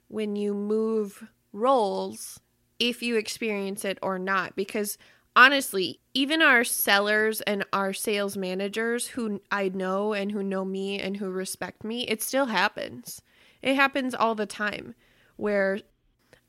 when you move roles if you experience it or not because Honestly, even our sellers and our sales managers who I know and who know me and who respect me, it still happens. It happens all the time where